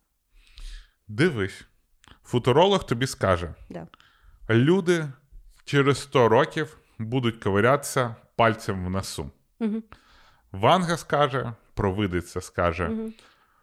Дивись, футуролог тобі скаже, да. люди. Через 100 років будуть ковырятися пальцем в носу. Mm-hmm. Ванга скаже, провидиця скаже.